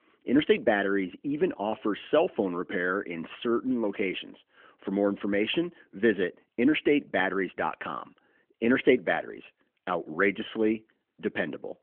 Interstate Batteries even offers cell phone repair in certain locations. For more information, visit interstatebatteries.com. Interstate Batteries, outrageously dependable.